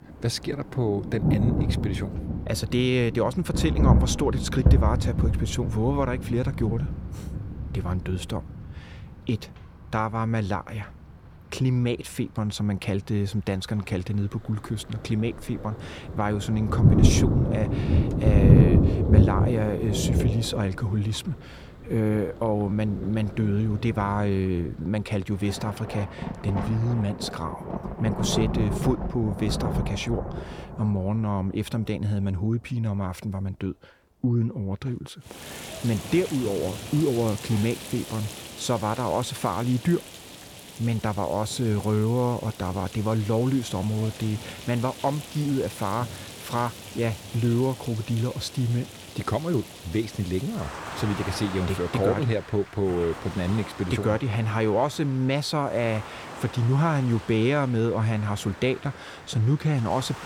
Hvad sker der på den anden ekspedition? Altså, det, det er også en fortælling om, hvor stort et skridt det var at tage på ekspedition. Hvorfor var der ikke flere, der gjorde det? Det var en dødsdom. Et. Der var malaria klimatfeberen, som man kaldte, som danskerne kaldte det nede på guldkysten. Og klimatfeberen var jo sådan en kombination af, af malaria, syfilis og alkoholisme. Øh, og man, man, døde jo, det var, øh, man kaldte jo Vestafrika den hvide mands grav. Man kunne sætte fod på Vestafrikas jord om morgen om eftermiddagen havde man hovedpine, og om aftenen var man død uden overdrivelse. Men derudover, udover klimatfeberen, så var der også farlige dyr men der var også røver, og der var, det var et lovløst område. Det, man var omgivet af far fra ja, løver, krokodiller og stigemænd. det kommer jo væsentligt længere, så vi kan se, at det, hun her på, på, på, den anden ekspedition. Det gør de. Han har jo også masser af... Fordi nu har han jo bærer med, og han har soldater, så nu kan han også